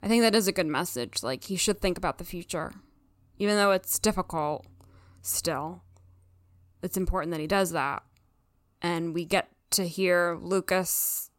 I think that is a good message. Like he should think about the future, even though it's difficult still. It's important that he does that. And we get to hear Lucas.